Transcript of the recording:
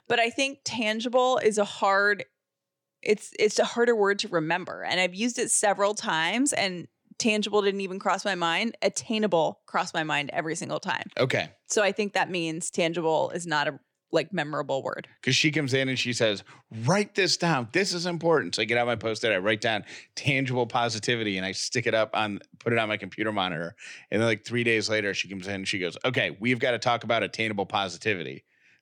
but I think tangible is a hard it's it's a harder word to remember, and I've used it several times and tangible didn't even cross my mind attainable crossed my mind every single time okay so i think that means tangible is not a like memorable word because she comes in and she says write this down this is important so i get out my post-it i write down tangible positivity and i stick it up on put it on my computer monitor and then like three days later she comes in and she goes okay we've got to talk about attainable positivity